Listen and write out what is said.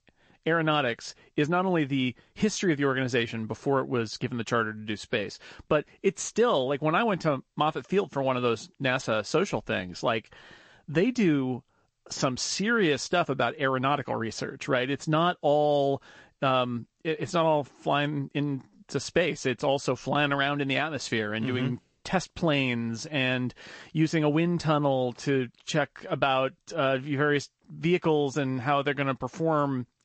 Aeronautics is not only the history of the organization before it was given the charter to do space, but it's still like when I went to Moffett Field for one of those NASA social things, like they do some serious stuff about aeronautical research. Right? It's not all, um, it's not all flying into space. It's also flying around in the atmosphere and Mm -hmm. doing. Test planes and using a wind tunnel to check about uh, various vehicles and how they're going to perform